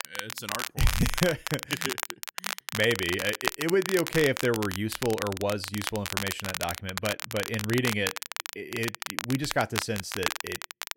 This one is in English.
It's an art form. Maybe it would be okay if there were useful or was useful information in that document, but but in reading it, it, it we just got the sense that it